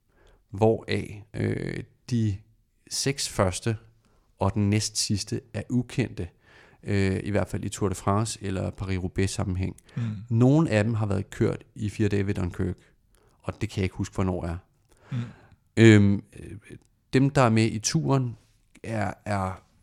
hvoraf øh, de seks første og den næst sidste er ukendte i hvert fald i Tour de France eller Paris-Roubaix-sammenhæng. Mm. Nogle af dem har været kørt i fire dage ved Dunkirk, og det kan jeg ikke huske, hvornår det er. Mm. Øhm, dem, der er med i turen, er, er